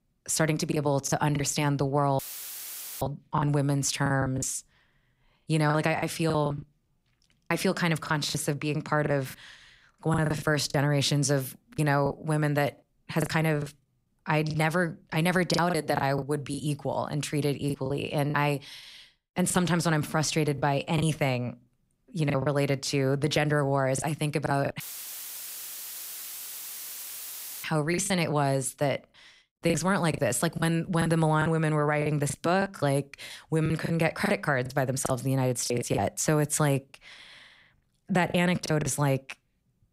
Starting to be able to understand the world on women's terms. You know, like I, I feel, I feel kind of conscious of being part of one of the first generations of, you know, women that has kind of I never, I never doubted that I would be equal and treated equally. And I, and sometimes when I'm frustrated by anything, you know, related to the gender wars, I think about how recent it was that things weren't like this like when when the milan women were writing this book like women couldn't get credit cards by themselves in the united states yet so it's like that anecdote is like